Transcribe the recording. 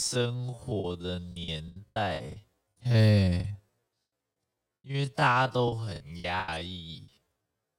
生活的年代，嘿因为大家都很压抑